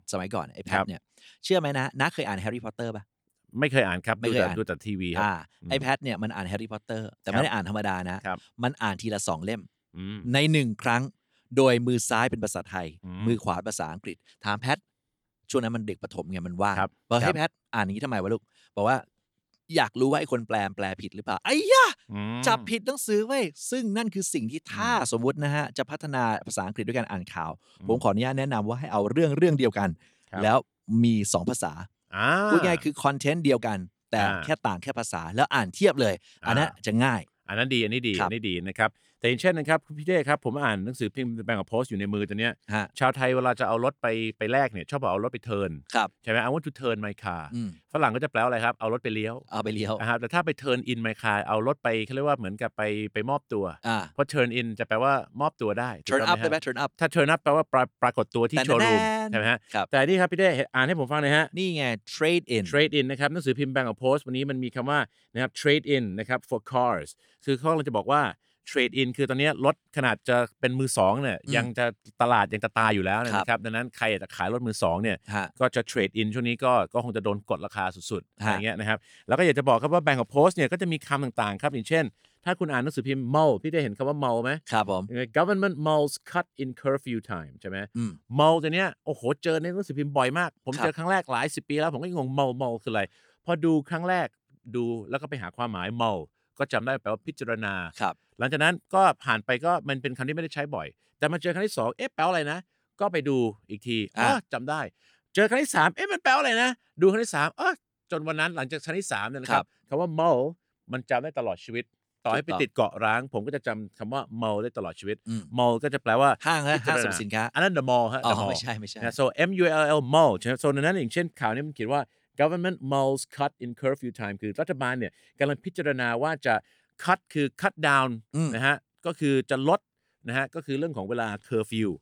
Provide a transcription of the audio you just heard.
สมัยก่อนไอแพทเนี่ยเชื่อไหมนะนักเคยอ่านแฮร์รี่พอตเตอร์ปะไม่เคยอ่านครับไม่เคยอ่านดูแต่ทีวีครับไอแพทเนี่ยมันอ่านแฮร์รี่พอตเตอร์แต่ไม่ได้อ่านธรรมดานะมันอ่านทีละสองเล่มในครั้งโดยมือซ้ายเป็นภาษาไทยมือขวาภาษาอังกฤษถามแพทช่วงนั้นมันเด็กประถมไงมันว่าบ,บอกบให้แพทอ่านงี้ทําไมวะลูกบอกว่าอยากรู้ว่าไอคนแปลแปลผิดหรือเปล่าไอายย้ยาจับผิดต้องซื้อไว้ซึ่งนั่นคือสิ่งที่ถ้าสมมุตินะฮะจะพัฒนาภาษาอังกฤษด้วยการอ่านข่าวผมขออนุญ,ญาตแนะนําว่าให้เอาเรื่องเรื่องเดียวกันแล้วมีสองภาษาพูดง่ายคือคอนเทนต์เดียวกันแต่แค่ต่างแค่ภาษาแล้วอ่านเทียบเลยอันนั้นจะง่ายอันนั้นดีอันนี้ดีอันนี้ดีนะครับแต่อานเช่นนะครับพี่เดชครับผมอ่านหนังสือพิมพ์แบงก์อโพสต์อยู่ในมือตอนนี้ชาวไทยเวลาจะเอารถไปไปแลกเนี่ยชอบเอารถไปเทินใช่ไหมเอาว่าจะเทินไมค์คารฝรั่งก็จะแปลว่าอะไรครับเอารถไปเลี้ยวเอาไปเลี้ยวนะครับแต่ถ้าไปเทินอินไมค์คาเอารถไปเขาเรียกว่าเหมือนกับไป,ไปไปมอบตัวเพราะเทินอินจะแปลว่ามอบตัวได้นนั้ถ้าเทินอัพแปลว่าปรากฏตัวที่โชว์รูมใช่ไหมค,ครัแต่นี่ครับพี่เดชอ่านให้ผมฟังหน่อยฮะนี่ไงเทรดอินเทรดอินนะครับหนังสือพิมพ์แบงก์อโพสต์วันนี้มันมีคําว่านะครับเทรดอินนะครับ for cars คืออเขาาากจะบว่เทรดอินคือตอนนี้รถขนาดจะเป็นมือสองเนี่ยยังจะตลาดยังจะตายอยู่แล้วนะครับดังนั้นใครอยากจะขายรถมือสองเนี่ยก็จะเทรดอินช่วงนี้ก็ก็คงจะโดนกดราคาสุดๆอย่างเงี้ยนะครับ,รบแล้วก็อยากจะบอกครับว่าแบงก์กับโพสต์เนี่ยก็จะมีคําต่างๆครับอย่างเช่นถ้าคุณอ่านหนังสือพิมพ์เมาที่ได้เห็นคําว่าเมาไหมครับมผมย่งเง government m a l t s cut in curfew time ใช่ไหมเมาตอนเนี้ยโอ้โหเจอในหนังสือพิมพ์บ่อยมากผมเจอครั้งแรกหลายสิบปีแล้วผมก็งงเมาเมาคืออะไรพอดูครั้งแรกดูแล้วก็ไปหาความหมายเมาก็จาได้แปลว่าพิจารณาครับหลังจากนั้นก็ผ่านไปก็มันเป็นคำที่ไม่ได้ใช้บ่อยแต่มาเจอคำที่2เอ๊ะแปลว่าอะไรนะก็ไปดูอีกทีอ๋อจำได้เจอคำที่3มเอ๊ะมันแปลว่าอะไรนะดูคำที่3ามอ๋อจนวันนั้นหลังจากคำที่3เนี่ยนะครับคำว่าเมลมันจําได้ตลอดชีวิตต่อให้ไปติดเกาะร้างผมก็จะจําคําว่าเมลได้ตลอดชีวิตเมลก็จะแปลว่าห้างฮะห,ห้างส,สินค้าอันนั้นเดอะมอลฮะแต่ไม่ใช่ไม่ใช่ so M U L L เมลใช่ไหมโซนันนั้นอย่างเช่นข่าวนี้มันเขียน government malls cut in curfew time คือรัฐบาลเนี่ยกาลังพิจารณาว่าจะ cut คือ cut down นะฮะก็คือจะลดนะฮะก็คือเรื่องของเวลา curfew